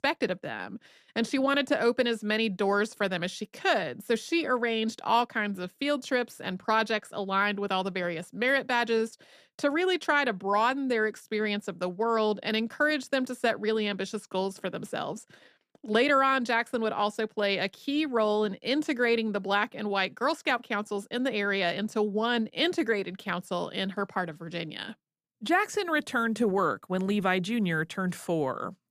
of them. And she wanted to open as many doors for them as she could. So she arranged all kinds of field trips and projects aligned with all the various merit badges to really try to broaden their experience of the world and encourage them to set really ambitious goals for themselves. Later on, Jackson would also play a key role in integrating the Black and White Girl Scout councils in the area into one integrated council in her part of Virginia. Jackson returned to work when Levi Jr. turned four.